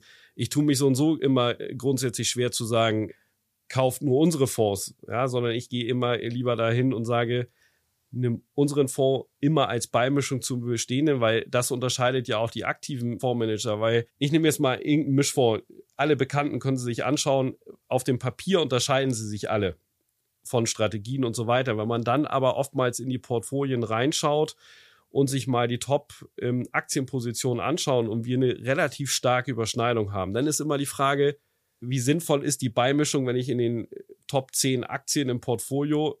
Ich tue mich so und so immer grundsätzlich schwer zu sagen, kauft nur unsere Fonds, ja, sondern ich gehe immer lieber dahin und sage, nimm unseren Fonds immer als Beimischung zum Bestehenden, weil das unterscheidet ja auch die aktiven Fondsmanager. Weil ich nehme jetzt mal irgendeinen Mischfonds. Alle Bekannten können Sie sich anschauen. Auf dem Papier unterscheiden sie sich alle von Strategien und so weiter. Wenn man dann aber oftmals in die Portfolien reinschaut und sich mal die Top-Aktienpositionen ähm, anschauen und wir eine relativ starke Überschneidung haben, dann ist immer die Frage, wie sinnvoll ist die Beimischung, wenn ich in den Top 10 Aktien im Portfolio